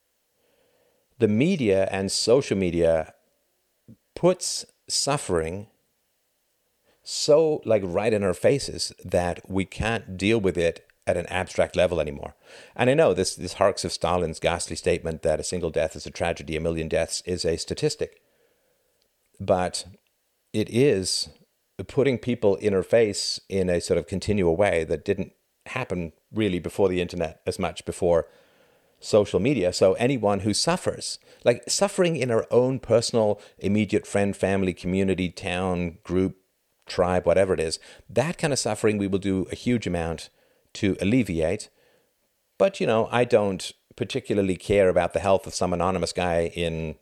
the media and social media puts suffering so like right in our faces that we can't deal with it at an abstract level anymore. And I know this this harks of Stalin's ghastly statement that a single death is a tragedy, a million deaths is a statistic. But it is putting people in her face in a sort of continual way that didn't happen really before the internet as much before social media. So anyone who suffers, like suffering in our own personal, immediate friend, family, community, town, group, tribe, whatever it is, that kind of suffering we will do a huge amount. To alleviate. But, you know, I don't particularly care about the health of some anonymous guy in